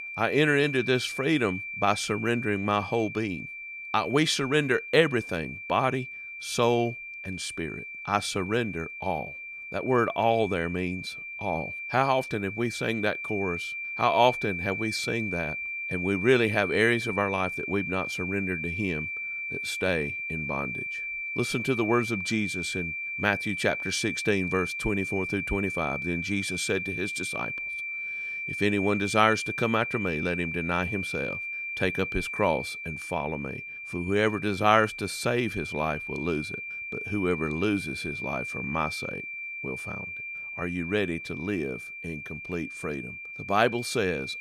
I enter into this freedom by surrendering my whole being. We surrender everything body, soul, and spirit i surrender all that word all there means all how often have we sing that chorus how often have we sung that and we really have areas of our life that we've not surrendered to him that stay in bondage. listen to the words of jesus in matthew chapter 16 verse 24 through 25 then jesus said to his disciples if anyone desires to come after me let him deny himself. Take up his cross and follow me. For whoever desires to save his life will lose it, but whoever loses his life for my sake will find it. Are you ready to live in complete freedom? The Bible says,